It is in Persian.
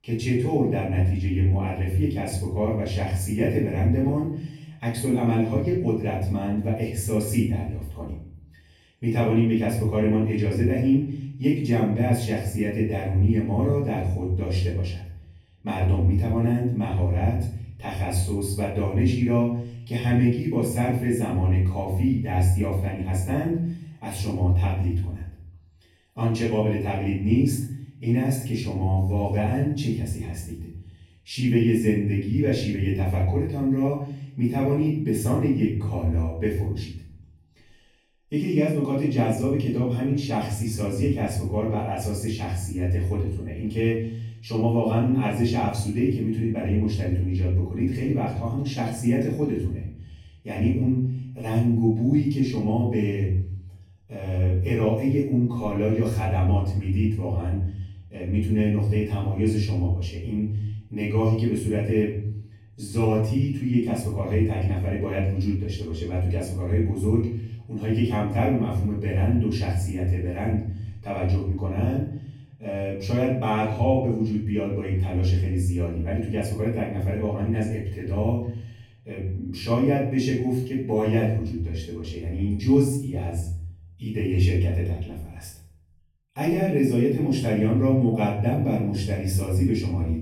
که چطور در نتیجه معرفی کسب و کار و شخصیت برندمان عکس های قدرتمند و احساسی دریافت کنیم می توانیم به کسب و کارمان اجازه دهیم یک جنبه از شخصیت درونی ما را در خود داشته باشد مردم می توانند مهارت، تخصص و دانشی را که همگی با صرف زمان کافی دست یافتنی هستند از شما تقلید کنند آنچه قابل تقلید نیست این است که شما واقعا چه کسی هستید. شیوه زندگی و شیوه تفکرتان را می توانید به سان یک کالا بفروشید. یکی دیگه از نکات جذاب کتاب همین شخصی سازی کسب و کار بر اساس شخصیت خودتونه اینکه شما واقعا اون ارزش ای که میتونید برای مشتریتون ایجاد بکنید خیلی وقتها همون شخصیت خودتونه یعنی اون رنگ و بویی که شما به ارائه اون کالا یا خدمات میدید واقعا میتونه نقطه تمایز شما باشه این نگاهی که به صورت ذاتی توی کسب کارهای تک نفره باید وجود داشته باشه و تو کسب کارهای بزرگ اونهایی که کمتر به مفهوم برند و شخصیت برند توجه میکنن شاید بعدها به وجود بیاد با یک تلاش خیلی زیادی ولی تو کسب کار تک نفره واقعا این از ابتدا شاید بشه گفت که باید وجود داشته باشه یعنی این جزئی از ایده ی شرکت تک نفر است. اگر رضایت مشتریان را مقدم بر مشتری سازی به شمارید